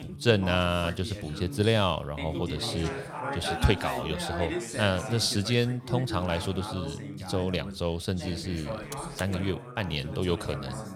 补证啊，就是补一些资料，然后或者是。就是退稿，有时候那的时间通常来说都是一周、两周，甚至是三个月、半年都有可能